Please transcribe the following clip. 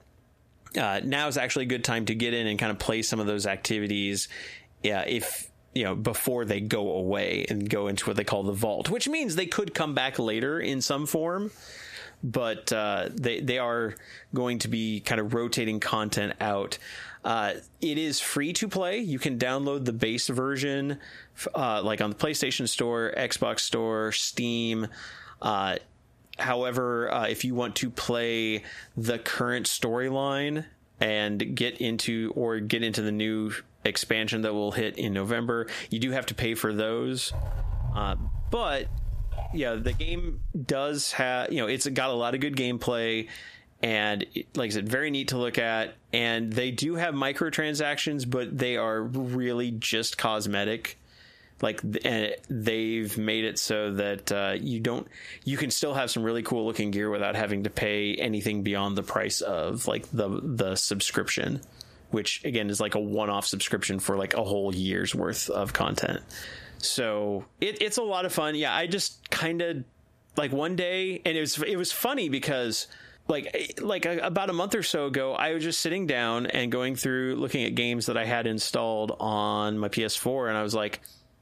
uh, now is actually a good time to get in and kind of play some of those activities. Yeah, if... You know, before they go away and go into what they call the vault, which means they could come back later in some form, but uh, they they are going to be kind of rotating content out. Uh, it is free to play. You can download the base version, uh, like on the PlayStation Store, Xbox Store, Steam. Uh, however, uh, if you want to play the current storyline and get into or get into the new. Expansion that will hit in November. You do have to pay for those, uh, but yeah, the game does have you know it's got a lot of good gameplay and like I said, very neat to look at. And they do have microtransactions, but they are really just cosmetic. Like and they've made it so that uh, you don't you can still have some really cool looking gear without having to pay anything beyond the price of like the the subscription. Which again, is like a one-off subscription for like a whole year's worth of content. So it, it's a lot of fun. Yeah, I just kind of like one day, and it was it was funny because like like about a month or so ago, I was just sitting down and going through looking at games that I had installed on my PS4, and I was like,